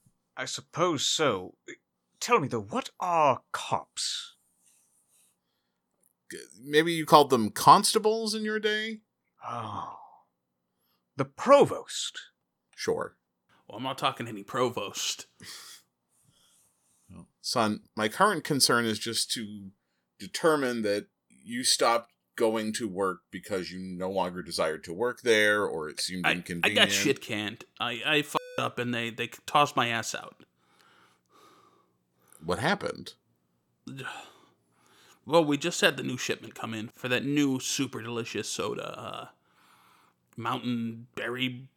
I suppose so. Tell me, though, what are cops? Maybe you called them constables in your day? Oh. The provost. Sure. Well, I'm not talking any provost. no. Son, my current concern is just to determine that you stopped... Going to work because you no longer desired to work there, or it seemed I, inconvenient. I got shit canned. I, I fucked up, and they they tossed my ass out. What happened? Well, we just had the new shipment come in for that new super delicious soda, uh, Mountain Berry